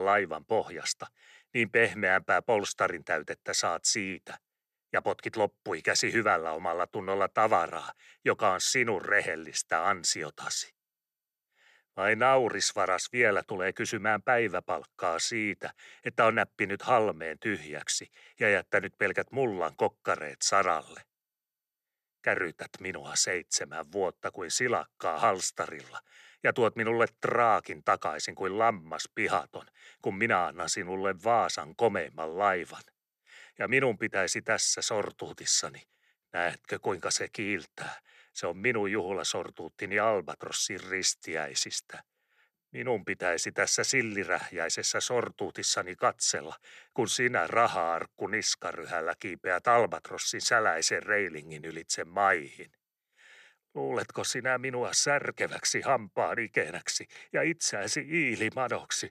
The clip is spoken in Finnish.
laivan pohjasta, niin pehmeämpää polstarin täytettä saat siitä ja potkit loppui käsi hyvällä omalla tunnolla tavaraa, joka on sinun rehellistä ansiotasi. Vai naurisvaras vielä tulee kysymään päiväpalkkaa siitä, että on näppinyt halmeen tyhjäksi ja jättänyt pelkät mullan kokkareet saralle. Kärytät minua seitsemän vuotta kuin silakkaa halstarilla ja tuot minulle traakin takaisin kuin lammas pihaton, kun minä annan sinulle vaasan komeimman laivan ja minun pitäisi tässä sortuutissani. Näetkö kuinka se kiiltää? Se on minun juhlasortuuttini Albatrossin ristiäisistä. Minun pitäisi tässä sillirähjäisessä sortuutissani katsella, kun sinä rahaarkku arkku kiipeät Albatrossin säläisen reilingin ylitse maihin. Luuletko sinä minua särkeväksi hampaan ikenäksi ja itseäsi iilimanoksi,